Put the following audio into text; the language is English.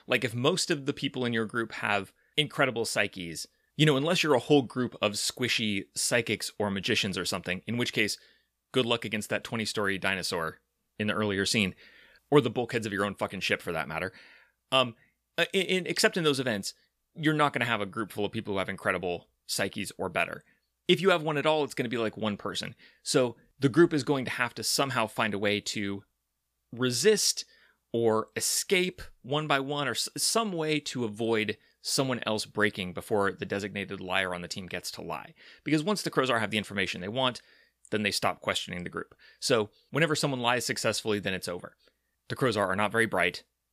Like, if most of the people in your group have incredible psyches, you know, unless you're a whole group of squishy psychics or magicians or something, in which case, good luck against that 20 story dinosaur in the earlier scene, or the bulkheads of your own fucking ship for that matter. Um, in, in, except in those events, you're not going to have a group full of people who have incredible psyches or better. If you have one at all, it's going to be like one person. So the group is going to have to somehow find a way to resist or escape one by one or s- some way to avoid. Someone else breaking before the designated liar on the team gets to lie. Because once the Crows have the information they want, then they stop questioning the group. So whenever someone lies successfully, then it's over. The Crows are not very bright.